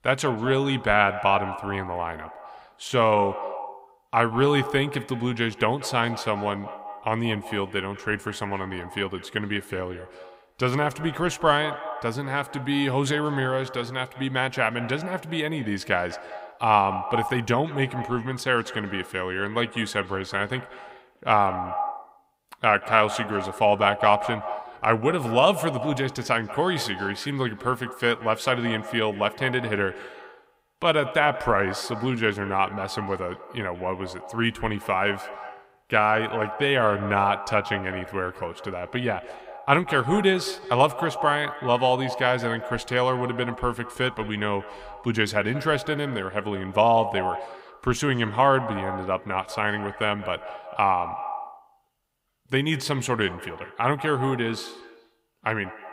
That's a really bad bottom three in the lineup. So I really think if the Blue Jays don't sign someone, on the infield, they don't trade for someone on the infield. It's going to be a failure. Doesn't have to be Chris Bryant. Doesn't have to be Jose Ramirez. Doesn't have to be Matt Chapman. Doesn't have to be any of these guys. Um, but if they don't make improvements there, it's going to be a failure. And like you said, Bryson, I think um, uh, Kyle Seeger is a fallback option. I would have loved for the Blue Jays to sign Corey Seeger. He seemed like a perfect fit, left side of the infield, left handed hitter. But at that price, the Blue Jays are not messing with a, you know, what was it, 325? Guy, like they are not touching anywhere close to that. But yeah, I don't care who it is. I love Chris Bryant, love all these guys, and then Chris Taylor would have been a perfect fit, but we know Blue Jays had interest in him, they were heavily involved, they were pursuing him hard, but he ended up not signing with them. But um they need some sort of infielder. I don't care who it is. I mean,